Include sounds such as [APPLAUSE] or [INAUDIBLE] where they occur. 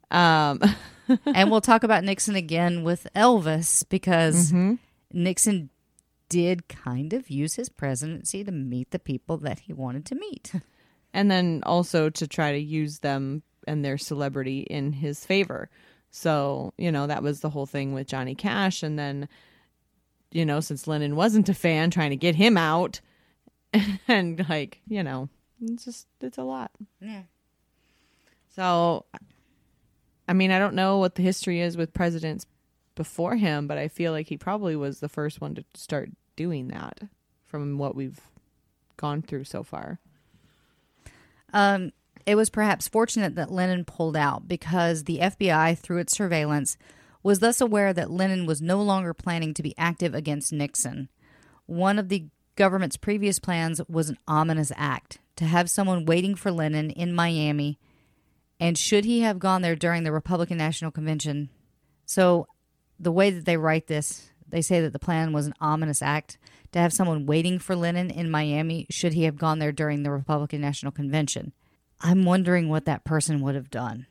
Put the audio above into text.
um, [LAUGHS] And we'll talk about Nixon again with Elvis because mm-hmm. Nixon did kind of use his presidency to meet the people that he wanted to meet. And then also to try to use them and their celebrity in his favor. So, you know, that was the whole thing with Johnny Cash. And then, you know, since Lennon wasn't a fan, trying to get him out. [LAUGHS] and, like, you know, it's just, it's a lot. Yeah. So. I mean, I don't know what the history is with presidents before him, but I feel like he probably was the first one to start doing that from what we've gone through so far. Um, it was perhaps fortunate that Lennon pulled out because the FBI, through its surveillance, was thus aware that Lennon was no longer planning to be active against Nixon. One of the government's previous plans was an ominous act to have someone waiting for Lennon in Miami. And should he have gone there during the Republican National Convention? So, the way that they write this, they say that the plan was an ominous act to have someone waiting for Lennon in Miami. Should he have gone there during the Republican National Convention? I'm wondering what that person would have done.